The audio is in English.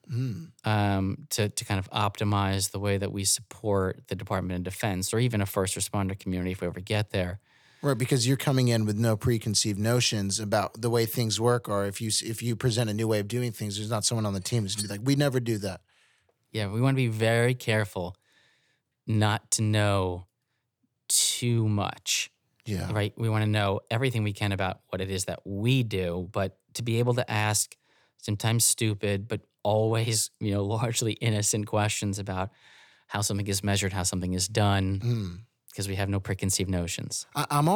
mm. um, to, to kind of optimize the way that we support the Department of Defense or even a first responder community if we ever get there right because you're coming in with no preconceived notions about the way things work or if you if you present a new way of doing things there's not someone on the team who's going to be like we never do that yeah we want to be very careful not to know too much yeah right we want to know everything we can about what it is that we do but to be able to ask sometimes stupid but always you know largely innocent questions about how something is measured how something is done mm because we have no preconceived notions I, i'm